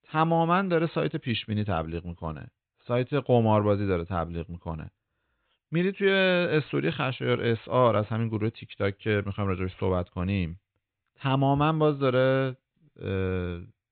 تماما داره سایت پیشبینی تبلیغ میکنه سایت قماربازی داره تبلیغ میکنه میری توی استوری خشایار اس آر از همین گروه تیک تاک که میخوایم راجعش صحبت کنیم تماما باز داره